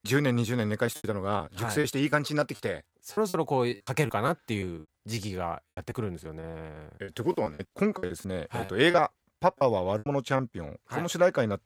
年20年寝かしといたのが熟成していい感じになってきて、はい、そろそろこう書けるかなっていう時期がやってくるんですよねえってことはね今回ですね、はい、と映画「パパは悪者チャンピオン」その主題歌にな